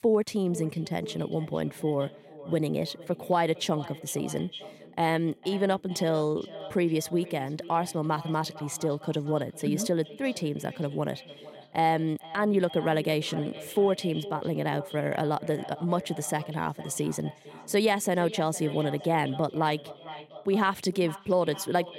teams in contention at one point for winning it for quite a chunk of the season. Um, even up until previous weekend, Arsenal mathematically still could have won it. So mm-hmm. you still had three teams that could have won it, um, and you look at relegation: four teams battling it out for a lot, the, much of the second half of the season. So yes, I know Chelsea have won it again, but like we have to give plaudits. Like